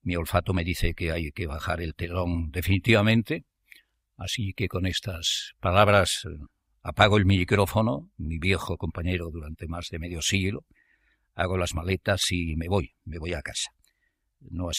mi olfato me dice que hay que bajar el telón definitivamente así que con estas palabras Apago el micrófono, mi viejo compañero durante más de medio siglo. Hago las maletas y me voy. Me voy a casa. No ha